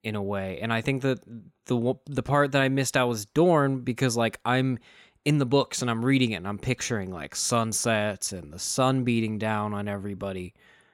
in a way. And I think that the the part that I missed out was Dorn because like I'm in the books and I'm reading it and I'm picturing like sunsets and the sun beating down on everybody.